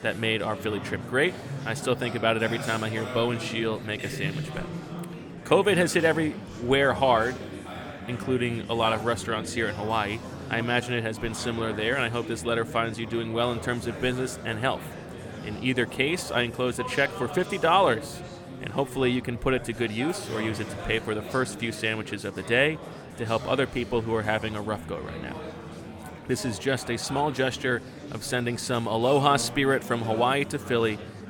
that made our philly trip great i still think about it every time i hear bo and shiel make a sandwich bet. covid has hit everywhere hard including a lot of restaurants here in hawaii i imagine it has been similar there and i hope this letter finds you doing well in terms of business and health in either case i enclose a check for fifty dollars. And hopefully, you can put it to good use or use it to pay for the first few sandwiches of the day to help other people who are having a rough go right now. This is just a small gesture of sending some aloha spirit from Hawaii to Philly